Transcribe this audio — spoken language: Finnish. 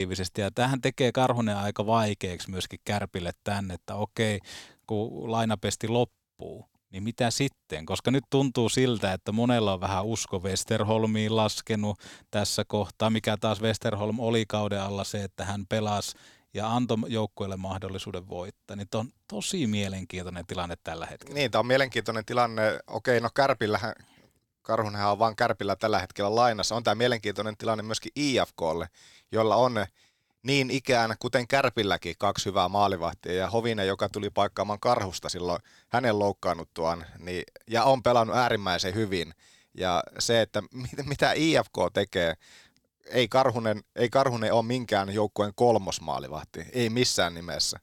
ja tähän tekee karhunen aika vaikeaksi myöskin kärpille tämän, että okei, kun lainapesti loppuu, niin mitä sitten? Koska nyt tuntuu siltä, että monella on vähän usko Westerholmiin laskenut tässä kohtaa, mikä taas Westerholm oli kauden alla se, että hän pelasi ja antoi joukkueelle mahdollisuuden voittaa. Niin tuo on tosi mielenkiintoinen tilanne tällä hetkellä. Niin, tämä on mielenkiintoinen tilanne. Okei, no Kärpillähän, Karhunhan on vain Kärpillä tällä hetkellä lainassa. On tämä mielenkiintoinen tilanne myöskin IFKlle, jolla on niin ikään, kuten Kärpilläkin, kaksi hyvää maalivahtia. Ja Hovinen, joka tuli paikkaamaan Karhusta silloin hänen loukkaannuttuaan, niin, ja on pelannut äärimmäisen hyvin. Ja se, että mit, mitä IFK tekee, ei Karhunen, ei Karhunen ole minkään joukkueen kolmosmaalivahti, ei missään nimessä.